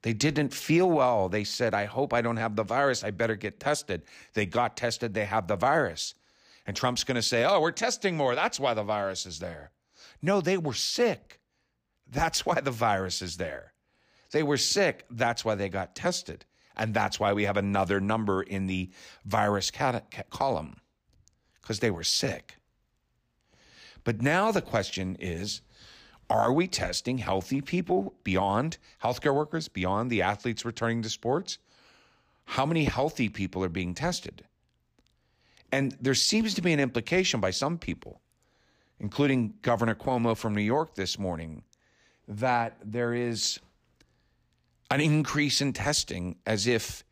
They didn't feel well. They said, I hope I don't have the virus. I better get tested. They got tested. They have the virus. And Trump's going to say, Oh, we're testing more. That's why the virus is there. No, they were sick. That's why the virus is there. They were sick. That's why they got tested. And that's why we have another number in the virus column, because they were sick. But now the question is, are we testing healthy people beyond healthcare workers, beyond the athletes returning to sports? How many healthy people are being tested? And there seems to be an implication by some people, including Governor Cuomo from New York this morning, that there is an increase in testing as if